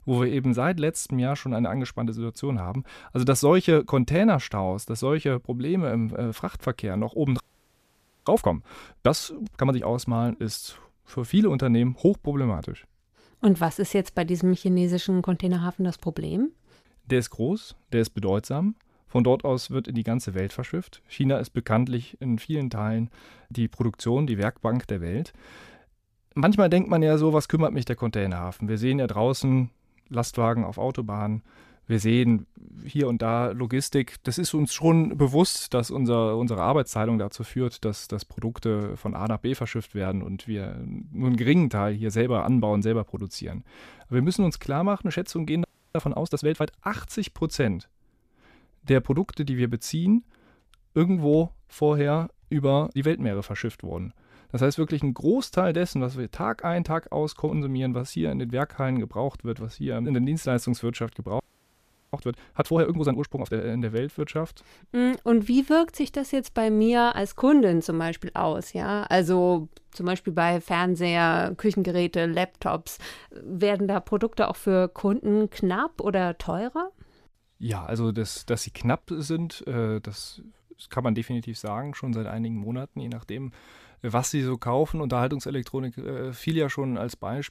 wo wir eben seit letztem Jahr schon eine angespannte Situation haben, also dass solche Containerstaus, dass solche Probleme im Frachtverkehr noch obendrauf kommen, das kann man sich ausmalen, ist für viele Unternehmen hochproblematisch. Und was ist jetzt bei diesem chinesischen Containerhafen das Problem? Der ist groß, der ist bedeutsam. Von dort aus wird in die ganze Welt verschifft. China ist bekanntlich in vielen Teilen die Produktion, die Werkbank der Welt. Manchmal denkt man ja so, was kümmert mich der Containerhafen? Wir sehen ja draußen Lastwagen auf Autobahnen. Wir sehen hier und da Logistik. Das ist uns schon bewusst, dass unser, unsere Arbeitsteilung dazu führt, dass, dass Produkte von A nach B verschifft werden und wir nur einen geringen Teil hier selber anbauen, selber produzieren. Aber wir müssen uns klar machen: Schätzungen gehen davon aus, dass weltweit 80 Prozent. Der Produkte, die wir beziehen, irgendwo vorher über die Weltmeere verschifft wurden. Das heißt wirklich, ein Großteil dessen, was wir Tag ein, Tag aus konsumieren, was hier in den Werkhallen gebraucht wird, was hier in der Dienstleistungswirtschaft gebraucht wird, hat vorher irgendwo seinen Ursprung auf der, in der Weltwirtschaft. Und wie wirkt sich das jetzt bei mir als Kundin zum Beispiel aus? Ja? Also zum Beispiel bei Fernseher, Küchengeräte, Laptops. Werden da Produkte auch für Kunden knapp oder teurer? Ja, also das, dass sie knapp sind, das kann man definitiv sagen. Schon seit einigen Monaten, je nachdem. Was sie so kaufen, Unterhaltungselektronik fiel äh, ja schon als